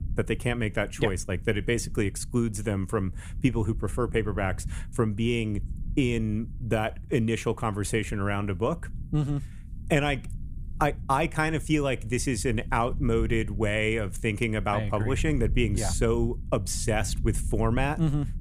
that they can't make that choice, yeah. like that it basically excludes them from people who prefer paperbacks from being in that initial conversation around a book. Mm-hmm. And I I I kind of feel like this is an outmoded way of thinking about publishing, that being yeah. so obsessed with format. Mm-hmm.